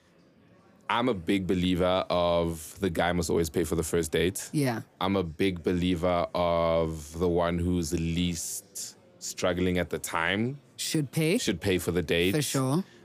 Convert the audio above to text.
I'm a big believer of the guy must always pay for the first date. Yeah. I'm a big believer of the one who's least struggling at the time. Should pay. Should pay for the date for sure.